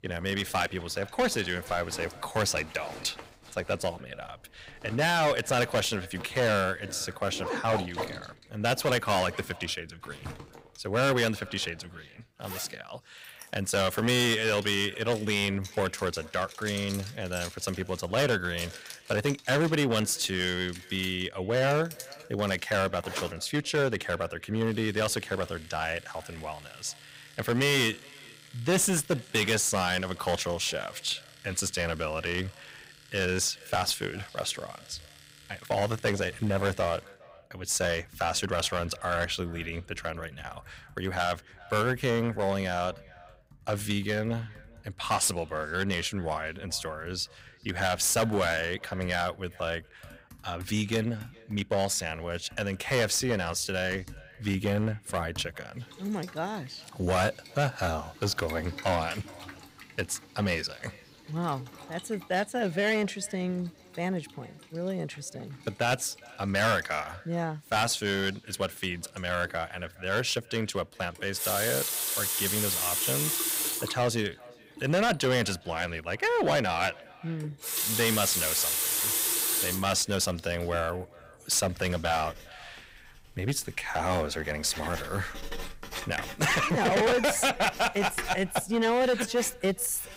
You know, maybe five people would say, Of course I do. And five would say, Of course I don't. It's like that's all made up. And now it's not a question of if you care, it's a question of how do you care. And that's what I call like the 50 shades of green. So where are we on the 50 shades of green on the scale? And so for me it'll be it'll lean more towards a dark green and then for some people it's a lighter green, but I think everybody wants to be aware, they want to care about their children's future, they care about their community, they also care about their diet, health and wellness. And for me this is the biggest sign of a cultural shift in sustainability is fast food restaurants. Have all the things I never thought i would say fast food restaurants are actually leading the trend right now where you have burger king rolling out a vegan impossible burger nationwide in stores you have subway coming out with like a vegan meatball sandwich and then kfc announced today vegan fried chicken oh my gosh what the hell is going on it's amazing wow that's a that's a very interesting Vantage point. Really interesting. But that's America. Yeah. Fast food is what feeds America. And if they're shifting to a plant based diet or giving those options, that tells you and they're not doing it just blindly, like, eh, why not? Mm. They must know something. They must know something where something about maybe it's the cows are getting smarter. No. no, it's it's it's you know what? It's just it's